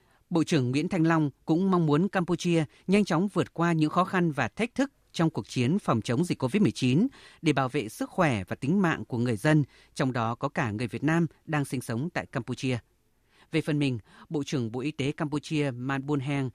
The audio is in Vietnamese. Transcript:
Bộ trưởng Nguyễn Thanh Long cũng mong muốn Campuchia nhanh chóng vượt qua những khó khăn và thách thức trong cuộc chiến phòng chống dịch Covid-19 để bảo vệ sức khỏe và tính mạng của người dân, trong đó có cả người Việt Nam đang sinh sống tại Campuchia. Về phần mình, Bộ trưởng Bộ Y tế Campuchia Man Bunheng